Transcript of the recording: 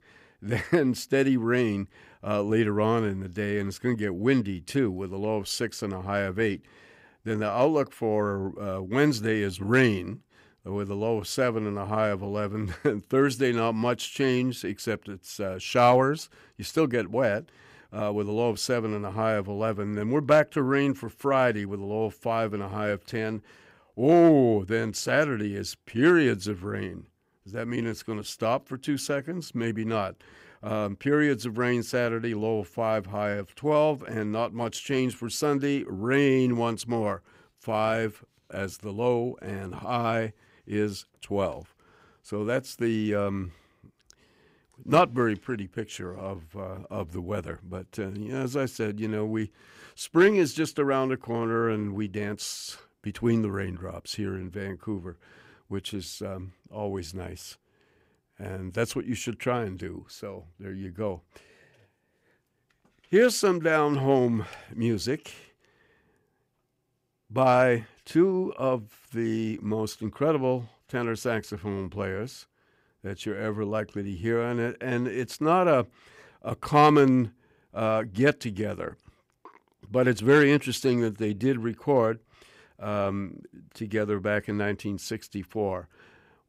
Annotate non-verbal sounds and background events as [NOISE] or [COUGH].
then [LAUGHS] steady rain uh, later on in the day, and it's going to get windy too with a low of six and a high of eight. Then the outlook for uh, Wednesday is rain with a low of seven and a high of 11. [LAUGHS] Thursday, not much change except it's uh, showers. You still get wet uh, with a low of seven and a high of 11. Then we're back to rain for Friday with a low of five and a high of 10. Oh, then Saturday is periods of rain. Does that mean it's going to stop for two seconds? Maybe not. Um, periods of rain Saturday, low of five, high of twelve, and not much change for Sunday. Rain once more, five as the low, and high is twelve. So that's the um, not very pretty picture of uh, of the weather. But uh, as I said, you know, we spring is just around the corner, and we dance. Between the raindrops here in Vancouver, which is um, always nice. And that's what you should try and do. So there you go. Here's some down home music by two of the most incredible tenor saxophone players that you're ever likely to hear on it. And it's not a, a common uh, get together, but it's very interesting that they did record. Um, together back in